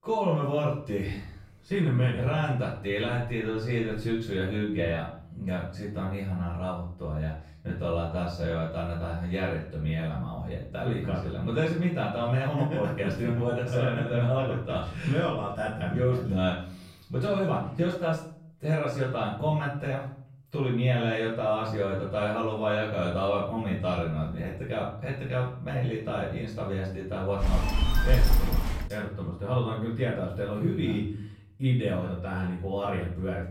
kolme varttia. Sinne meni. Räntättiin. Lähettiin tuota siitä, että syksy ja hygge ja, ja sitten on ihanaa rauhoittua. Ja nyt ollaan tässä jo, että annetaan ihan järjettömiä elämäohjeita täällä Mutta ei se mitään. Tämä on meidän oma podcasti. Me voidaan sanoa, mitä me halutaan. Me ollaan tätä Mutta se on hyvä. Jos taas herras jotain kommentteja, tuli mieleen jotain asioita tai haluaa vain jakaa jotain omia tarinoita, niin heittäkää, heittäkää tai Instaviesti tai what not. Ehdottomasti, ehdottomasti. Halutaan kyllä tietää, jos teillä on kyllä. hyviä ideoita tähän niin kuin arjen